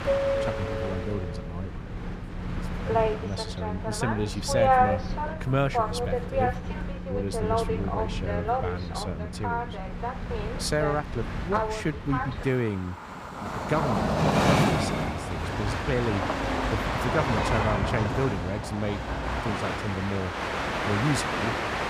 chugging people around buildings at night it's probably a little bit unnecessary and, and similar as you've said from a commercial perspective what is the risk reward ratio of banning certain materials sarah rackliff what should we be doing at a government level to address some of these things because clearly if if the government turned around and changed building regs and made things like timber more more usable